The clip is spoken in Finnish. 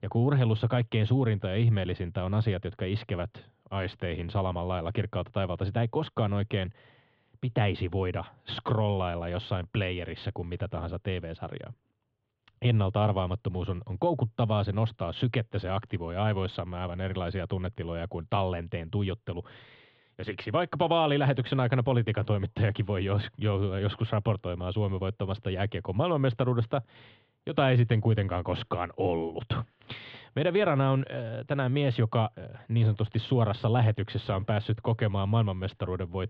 Ja kun urheilussa kaikkein suurinta ja ihmeellisintä on asiat, jotka iskevät aisteihin salamanlailla kirkkaalta taivalta. Sitä ei koskaan oikein pitäisi voida scrollailla jossain playerissa kuin mitä tahansa TV-sarjaa. Ennalta arvaamattomuus on, on koukuttavaa, se nostaa sykettä, se aktivoi aivoissamme aivan erilaisia tunnetiloja kuin tallenteen tuijottelu. Ja siksi vaikkapa vaalilähetyksen aikana politiikatoimittajakin toimittajakin voi jos, joskus raportoimaan Suomen voittomasta jääkiekon maailmanmestaruudesta jota ei sitten kuitenkaan koskaan ollut. Meidän vieraana on äh, tänään mies, joka äh, niin sanotusti suorassa lähetyksessä on päässyt kokemaan maailmanmestaruuden